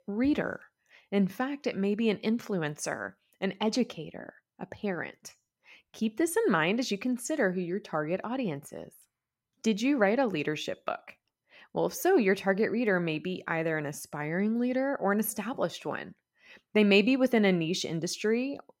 reader. In fact, it may be an influencer, an educator, a parent. Keep this in mind as you consider who your target audience is. Did you write a leadership book? Well, if so, your target reader may be either an aspiring leader or an established one. They may be within a niche industry